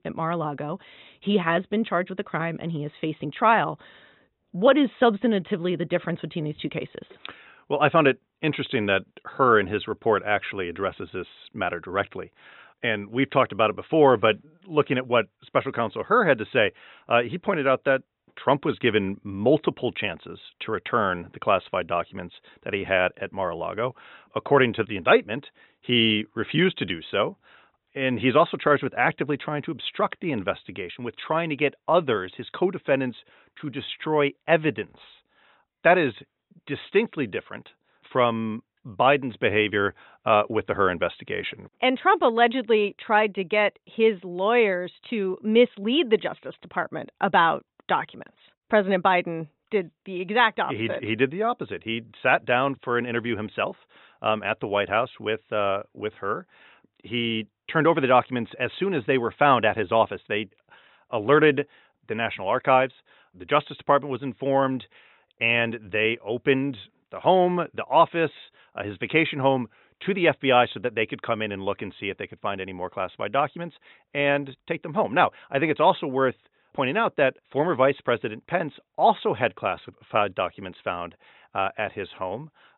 at mar-a-lago he has been charged with a crime and he is facing trial what is substantively the difference between these two cases well i found it Interesting that her and his report actually addresses this matter directly, and we've talked about it before. But looking at what Special Counsel her had to say, uh, he pointed out that Trump was given multiple chances to return the classified documents that he had at Mar-a-Lago. According to the indictment, he refused to do so, and he's also charged with actively trying to obstruct the investigation, with trying to get others, his co-defendants, to destroy evidence. That is distinctly different. From Biden's behavior uh, with the HER investigation. And Trump allegedly tried to get his lawyers to mislead the Justice Department about documents. President Biden did the exact opposite. He, he did the opposite. He sat down for an interview himself um, at the White House with, uh, with HER. He turned over the documents as soon as they were found at his office. They alerted the National Archives. The Justice Department was informed, and they opened. The home, the office, uh, his vacation home to the FBI so that they could come in and look and see if they could find any more classified documents and take them home. Now, I think it's also worth pointing out that former Vice President Pence also had classified documents found uh, at his home.